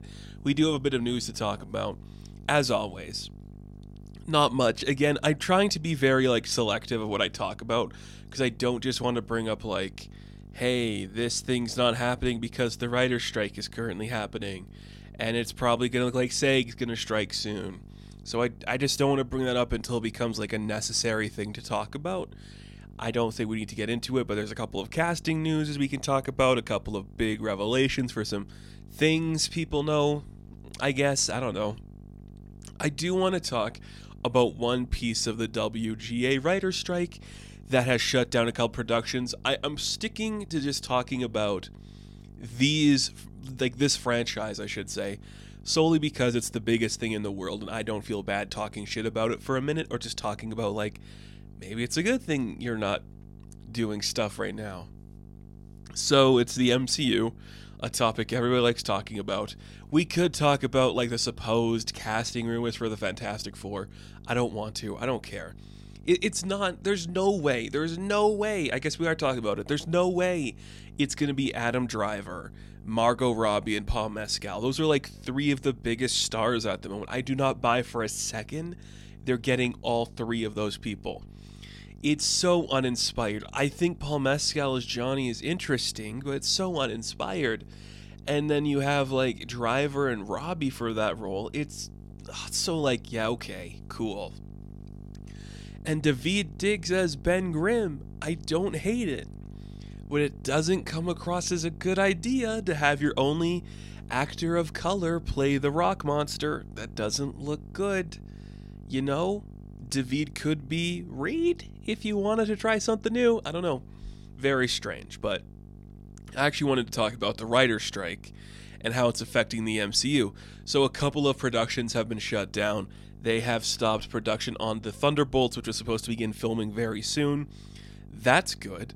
we do have a bit of news to talk about as always not much again i'm trying to be very like selective of what i talk about because i don't just want to bring up like hey this thing's not happening because the writers strike is currently happening and it's probably going to look like SAG's going to strike soon so I i just don't want to bring that up until it becomes like a necessary thing to talk about I don't think we need to get into it, but there's a couple of casting news we can talk about, a couple of big revelations for some things people know, I guess. I don't know. I do want to talk about one piece of the WGA writer strike that has shut down a couple productions. I'm sticking to just talking about these, like this franchise, I should say, solely because it's the biggest thing in the world and I don't feel bad talking shit about it for a minute or just talking about, like, Maybe it's a good thing you're not doing stuff right now. So it's the MCU, a topic everybody likes talking about. We could talk about like the supposed casting rumors for the Fantastic Four. I don't want to. I don't care. It's not. There's no way. There's no way. I guess we are talking about it. There's no way it's gonna be Adam Driver, Margot Robbie, and Paul Mescal. Those are like three of the biggest stars at the moment. I do not buy for a second they're getting all three of those people. It's so uninspired. I think Paul Mescal as Johnny is interesting, but it's so uninspired. And then you have like Driver and Robbie for that role. It's, it's so like, yeah, okay, cool. And David Diggs as Ben Grimm. I don't hate it. But it doesn't come across as a good idea to have your only actor of color play the rock monster. That doesn't look good, you know? David could be read if you wanted to try something new. I don't know. Very strange, but I actually wanted to talk about the writer strike and how it's affecting the MCU. So a couple of productions have been shut down. They have stopped production on the Thunderbolts, which was supposed to begin filming very soon. That's good.